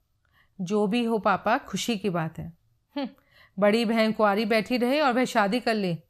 जो भी हो पापा खुशी की बात है बड़ी बहन कुआरी बैठी रहे और वह शादी कर ले